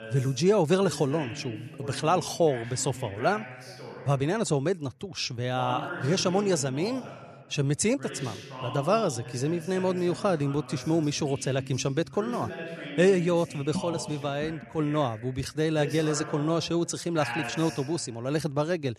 ולוג'יה עובר לחולון, שהוא בכלל חור בסוף העולם. כן. Okay. והבניין הזה עומד נטוש, וה... ויש המון יזמים שמציעים את עצמם לדבר הזה, כי זה מבנה מאוד מיוחד, אם בואו תשמעו מישהו רוצה להקים שם בית קולנוע. היות ובכל הסביבה אין קולנוע, והוא בכדי להגיע לאיזה קולנוע שהוא צריכים להחליף שני אוטובוסים או ללכת ברגל,